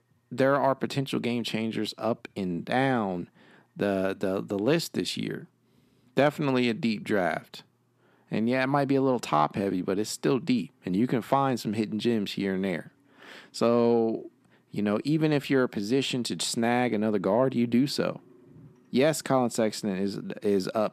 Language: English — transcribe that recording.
there are potential game changers up and down the the, the list this year. Definitely a deep draft. And yeah, it might be a little top-heavy, but it's still deep. And you can find some hidden gems here and there. So You know, even if you're a position to snag another guard, you do so. Yes, Colin Sexton is is